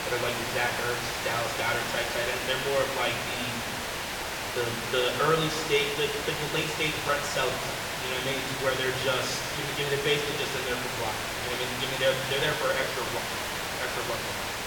that are like the Zach Ertz, Dallas goddard type tight ends. They're more of like the the the early state the like the, the late stage Brent Celek type, you know what I mean? To where they're just you mean I mean they're basically just in there for blocking, you know what I mean? I mean they're they're there for extra run, extra run block.